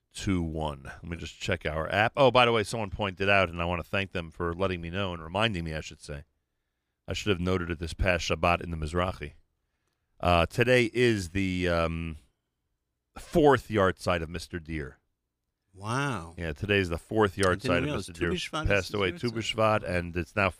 Let me just check our app. Oh, by the way, someone pointed out, and I want to thank them for letting me know and reminding me, I should say. I should have noted it this past Shabbat in the Mizrahi. Uh, today is the um, fourth yard side of Mr. Deer. Wow. Yeah, today's the fourth yard site of realize, Mr. Deer. passed big big away, Tubishvat, and it's now